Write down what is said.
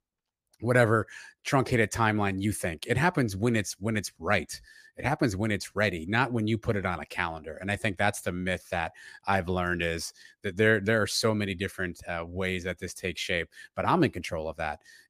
whatever truncated timeline you think it happens when it's, when it's right. It happens when it's ready, not when you put it on a calendar. And I think that's the myth that I've learned is that there, there are so many different uh, ways that this takes shape, but I'm in control of that.